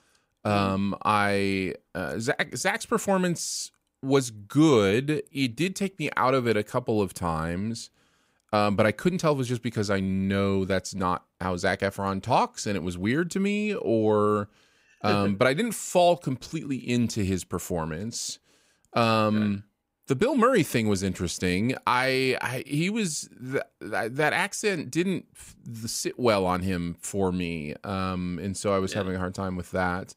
Um, I uh, Zach, Zach's performance. Was good, it did take me out of it a couple of times, um, but I couldn't tell if it was just because I know that's not how Zach Efron talks and it was weird to me, or um, but I didn't fall completely into his performance. Um, okay. The Bill Murray thing was interesting, I, I he was th- th- that accent didn't f- the sit well on him for me, um, and so I was yeah. having a hard time with that